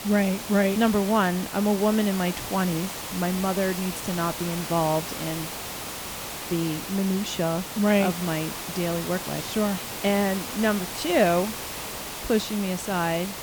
Right, right. Number one, I'm a woman in my 20s. My mother needs to not be involved in the minutiae right. of my daily work life. Sure. And number two, Pushing me aside